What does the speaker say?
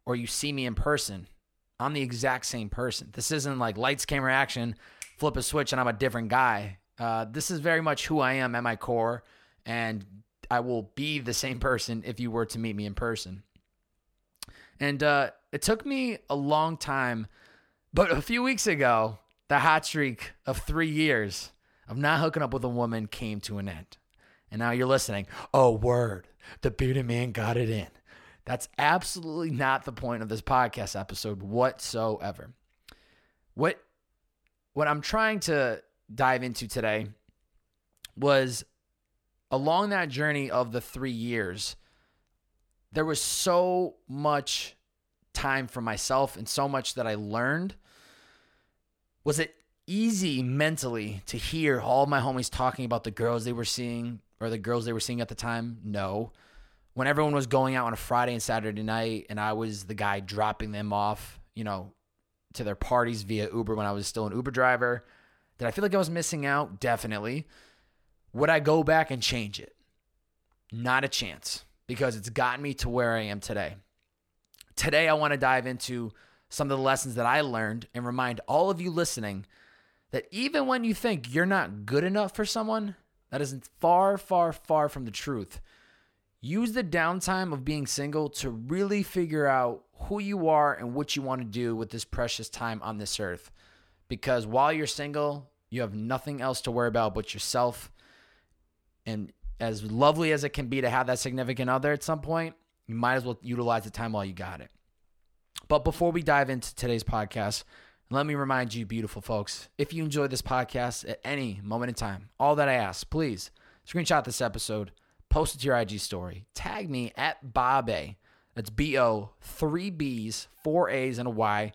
or you see me in person, I'm the exact same person. This isn't like lights, camera, action, flip a switch, and I'm a different guy. Uh, this is very much who I am at my core. And I will be the same person if you were to meet me in person. And uh, it took me a long time, but a few weeks ago, the hot streak of three years of not hooking up with a woman came to an end and now you're listening oh word the beauty man got it in that's absolutely not the point of this podcast episode whatsoever what, what i'm trying to dive into today was along that journey of the three years there was so much time for myself and so much that i learned was it easy mentally to hear all my homies talking about the girls they were seeing or the girls they were seeing at the time no when everyone was going out on a friday and saturday night and i was the guy dropping them off you know to their parties via uber when i was still an uber driver did i feel like i was missing out definitely would i go back and change it not a chance because it's gotten me to where i am today today i want to dive into some of the lessons that i learned and remind all of you listening that even when you think you're not good enough for someone that isn't far, far, far from the truth. Use the downtime of being single to really figure out who you are and what you want to do with this precious time on this earth. Because while you're single, you have nothing else to worry about but yourself. And as lovely as it can be to have that significant other at some point, you might as well utilize the time while you got it. But before we dive into today's podcast, let me remind you, beautiful folks, if you enjoy this podcast at any moment in time, all that I ask, please screenshot this episode, post it to your IG story, tag me at Bob A. That's B O, three B's, four A's, and a Y.